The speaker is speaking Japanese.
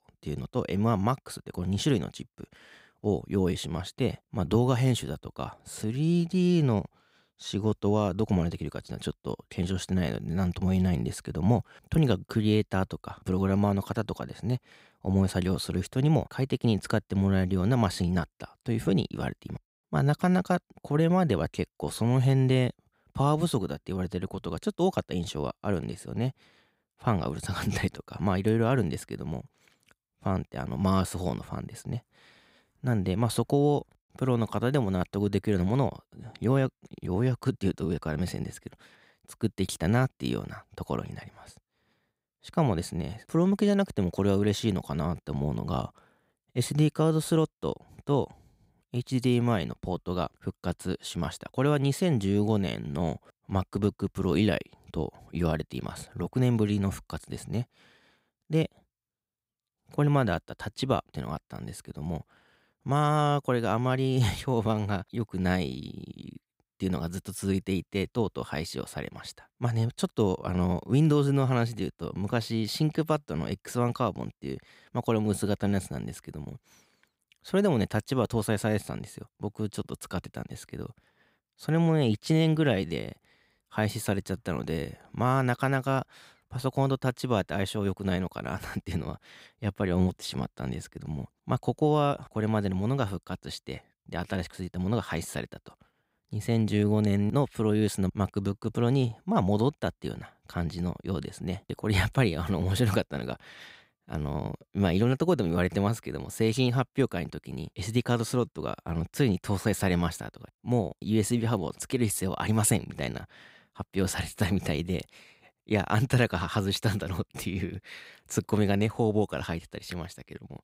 ていうのと M1Max でこの2種類のチップを用意しまして、まあ、動画編集だとか 3D の仕事はどこまでできるかっていうのはちょっと検証してないので何とも言えないんですけども、とにかくクリエイターとかプログラマーの方とかですね、思い作業する人にも快適に使ってもらえるようなマシンになったというふうに言われています。まあなかなかこれまでは結構その辺でパワー不足だって言われてることがちょっと多かった印象はあるんですよね。ファンがうるさかったりとか、まあいろいろあるんですけども、ファンってあの回す方のファンですね。なんでまあそこをプロの方でも納得できるようなものを、ようやく、ようやくっていうと上から目線ですけど、作ってきたなっていうようなところになります。しかもですね、プロ向けじゃなくてもこれは嬉しいのかなって思うのが、SD カードスロットと HDMI のポートが復活しました。これは2015年の MacBook Pro 以来と言われています。6年ぶりの復活ですね。で、これまであった立場っていうのがあったんですけども、まあ、これがあまり評判が良くないっていうのがずっと続いていて、とうとう廃止をされました。まあね、ちょっとあの、Windows の話で言うと、昔、シン n パ p a d の X1 カーボンっていう、まあこれも薄型のやつなんですけども、それでもね、タッチバー搭載されてたんですよ。僕ちょっと使ってたんですけど、それもね、1年ぐらいで、廃止されちゃったので、まあ、なかなかパソコンとタッチバーって相性良くないのかな、なんていうのは、やっぱり思ってしまったんですけども、まあ、ここはこれまでのものが復活して、で、新しくついたものが廃止されたと。2015年のプロユースの MacBook Pro に、まあ、戻ったっていうような感じのようですね。で、これやっぱり、あの、面白かったのが、あの、まあ、いろんなところでも言われてますけども、製品発表会の時に SD カードスロットが、あの、ついに搭載されましたとか、もう USB ハブをつける必要はありません、みたいな。発表されてたみたいで、いや、あんたらが外したんだろうっていうツッコミがね、方々から入ってたりしましたけども